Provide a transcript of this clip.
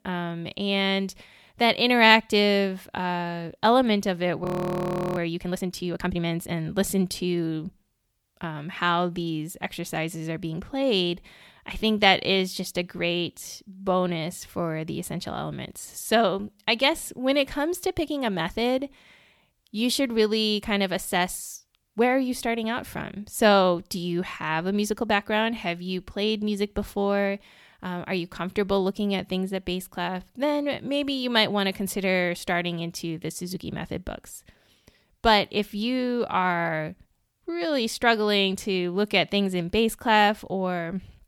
um and that interactive uh, element of it where you can listen to accompaniments and listen to um, how these exercises are being played i think that is just a great bonus for the essential elements so i guess when it comes to picking a method you should really kind of assess where are you starting out from so do you have a musical background have you played music before um, are you comfortable looking at things at bass clef? Then maybe you might want to consider starting into the Suzuki Method books. But if you are really struggling to look at things in bass clef, or